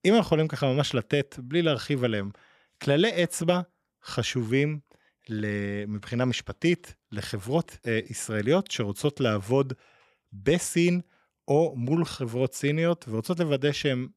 אם אנחנו יכולים ככה ממש לתת, בלי להרחיב עליהם, כללי אצבע חשובים מבחינה משפטית לחברות אה, ישראליות שרוצות לעבוד בסין או מול חברות סיניות, ורוצות לוודא שהן